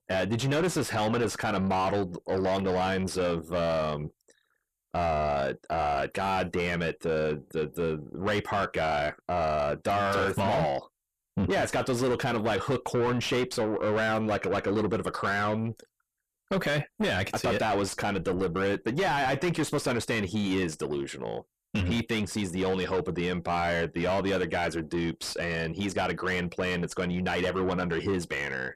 did you notice his helmet is kind of modeled along the lines of um uh, uh, God damn it, the the, the Ray Park guy, uh, Darth, Darth Ball? Maul. Mm-hmm. Yeah, it's got those little kind of like hook horn shapes around, like, like a little bit of a crown. Okay. Yeah, I, can I see. I thought it. that was kind of deliberate. But yeah, I, I think you're supposed to understand he is delusional. Mm-hmm. He thinks he's the only hope of the empire. The, all the other guys are dupes, and he's got a grand plan that's going to unite everyone under his banner.